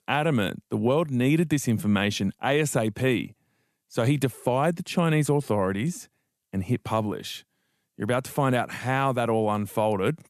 adamant the world needed this information ASAP, so he defied the Chinese authorities and hit publish. You are about to find out how that all unfolded.